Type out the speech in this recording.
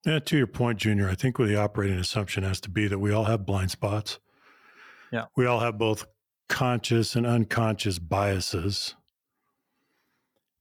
Yeah, to your point junior i think where the operating assumption has to be that we all have blind spots yeah we all have both conscious and unconscious biases